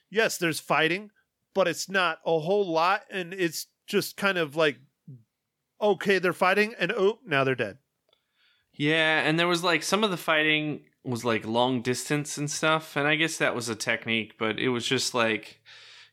yes there's fighting but it's not a whole lot and it's just kind of like okay they're fighting and oh now they're dead yeah and there was like some of the fighting was like long distance and stuff and i guess that was a technique but it was just like